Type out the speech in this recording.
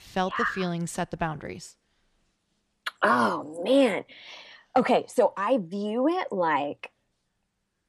felt yeah. the feelings, set the boundaries. Oh man. Okay, so I view it like